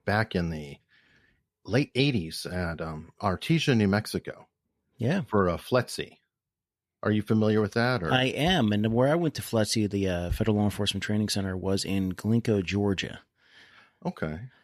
back in the late '80s at um, Artesia, New Mexico. Yeah, for Fletsy Are you familiar with that? Or? I am, and where I went to Fletsy the uh, Federal Law Enforcement Training Center, was in Glinco, Georgia. Okay.